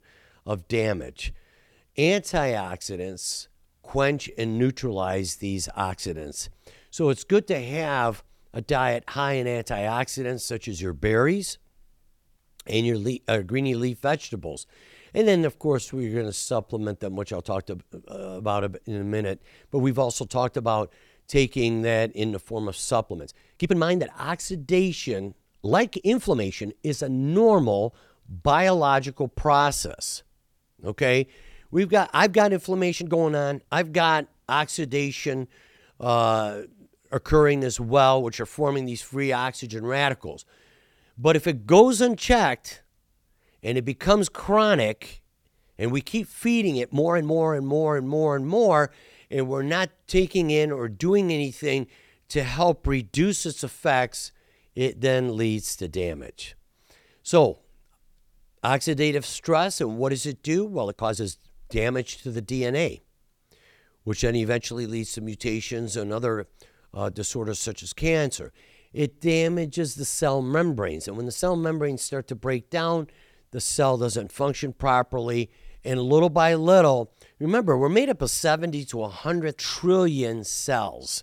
of damage. Antioxidants quench and neutralize these oxidants. So it's good to have a diet high in antioxidants, such as your berries and your uh, greeny leaf vegetables. And then, of course, we're going to supplement them, which I'll talk to, uh, about in a minute. But we've also talked about taking that in the form of supplements. Keep in mind that oxidation. Like inflammation is a normal biological process. Okay, we've got I've got inflammation going on. I've got oxidation uh, occurring as well, which are forming these free oxygen radicals. But if it goes unchecked, and it becomes chronic, and we keep feeding it more and more and more and more and more, and we're not taking in or doing anything to help reduce its effects. It then leads to damage. So, oxidative stress, and what does it do? Well, it causes damage to the DNA, which then eventually leads to mutations and other uh, disorders such as cancer. It damages the cell membranes, and when the cell membranes start to break down, the cell doesn't function properly. And little by little, remember, we're made up of 70 to 100 trillion cells.